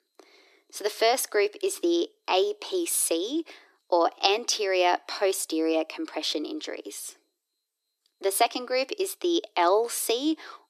So, the first group is the APC or anterior posterior compression injuries. The second group is the LC